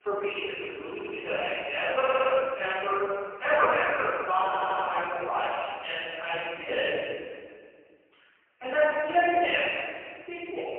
for me is a movie that I never, ever, ever, ever thought I would watch, and I did. And that's the Candyman sequel.